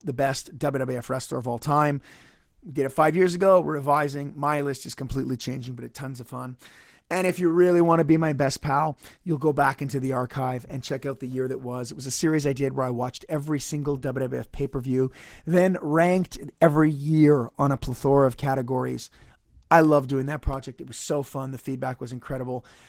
the best WWF wrestler of all time. We did it five years ago. We're revising. My list is completely changing, but it tons of fun. And if you really want to be my best pal, you'll go back into the archive and check out the year that was. It was a series I did where I watched every single WWF pay per view, then ranked every year on a plethora of categories. I love doing that project. It was so fun. The feedback was incredible.